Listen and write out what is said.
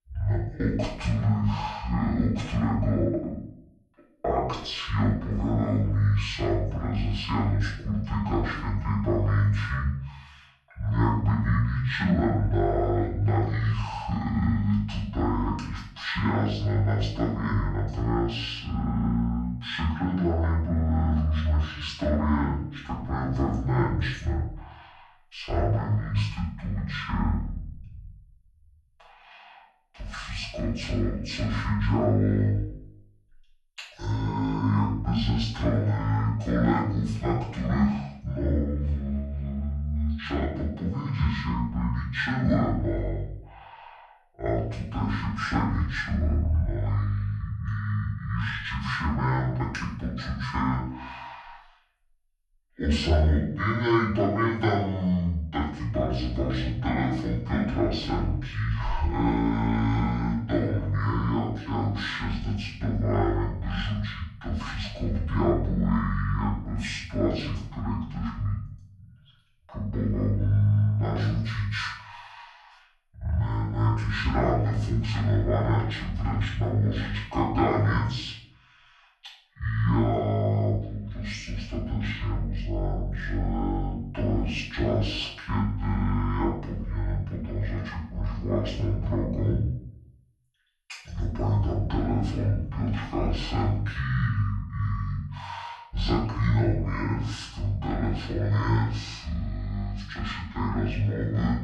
o, których, o którego akcji opowiadał mi sam prezes Janusz Kurtyka, świętej pamięci, jakby nie liczyłem na, na ich tutaj jakieś przyjazne nastawienie. Natomiast przykre dla mnie były różne historie, że tak powiem, wewnętrzne. W samym instytucie to wszystko, co, co się działo jakby ze strony kolegów, na których no trzeba to powiedzieć, jakby liczyłem, a a tutaj się przeliczyłem. No i, i, i rzeczywiście miałem takie poczucie osamotnienia. I pamiętam taki bardzo ważny telefon Piotra Semki do mnie. Jak ja już się zdecydowałem, jakby rzucić to wszystko w diabły, i jakby w sytuacji, w której ktoś mi próbował narzucić na jakieś ramy funkcjonowania, czy wręcz nałożyć kaganiec. I ja po prostu ostatecznie uznałem, że to jest czas, kiedy ja powinienem podążać jakąś własną drogą to pamiętam telefon Piotrka Semki i, i zaklinał mnie w tym telefonie w, w czasie tej rozmowy,